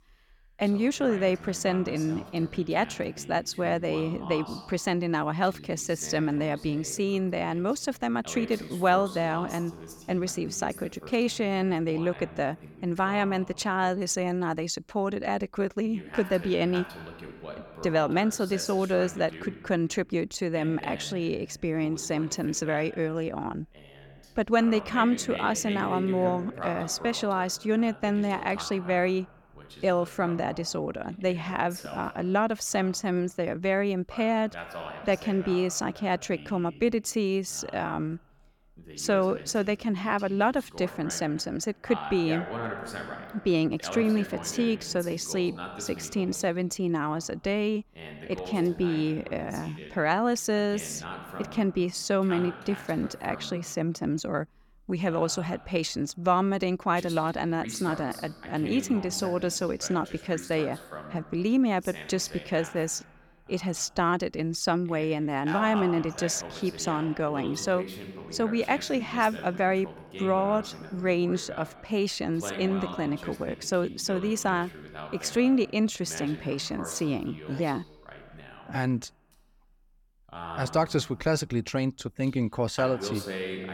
and usually they present in, in pediatrics. that's where they, they present in our healthcare system and they are being seen there and most of them are treated well there and, and receive psychoeducation and they look at the environment the child is in. are they supported adequately? could there be any developmental disorders that could contribute to them actually experience symptoms very early on? but when they come to us in our more uh, specialized unit, then they're actually very, ill from that disorder. They have uh, a lot of symptoms. They are very impaired. There can be psychiatric comorbidities. Um, so, so they can have a lot of different symptoms. It could be being extremely fatigued. So they sleep 16, 17 hours a day. It can be uh, paralysis. It can be so many different actually symptoms or we have also had patients vomiting quite a lot, and that's not a, a, an eating disorder. So it's not because they have bulimia, but just because there's, it has started in some way in their environment and it just keeps on going. So, so we actually have a very broad range of patients in the clinical work. So, so these are extremely interesting patients seeing. Yeah. And as doctors, we're classically trained to think in causality.